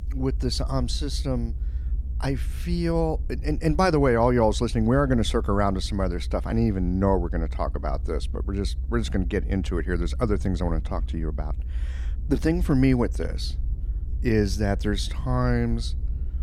with this um system. I feel, and, and by the way, all y'all is listening, we are going to circle around to some other stuff. I didn't even know we're going to talk about this, but we're just we're just going to get into it here. There's other things I want to talk to you about. The thing for me with this is that there's times,